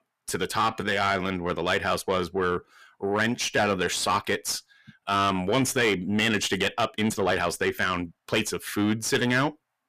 to the top of the island where the lighthouse was were wrenched out of their sockets um once they managed to get up into the lighthouse they found plates of food sitting out